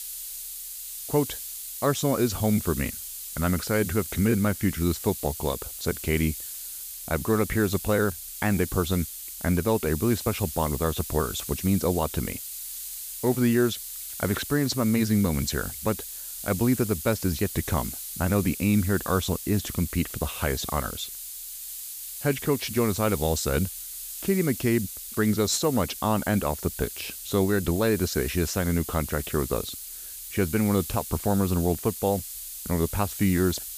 Quote Arsenal is home for me and i'm excited to have committed my future to this football club said katie i've grown up here as a player and a person and developed a really special bond with our supporters which means a lot to me over the years i've experienced some amazing moments here but i believe that the best is yet to come i know the aim here at arsenal is to compete for the highest honours. head coach jonas eidevall said katie mccabe brings us so much on and off the pitch so we're delighted to say she has signed a new contract here with us she has been one of the top performers in world football. And over the past few years,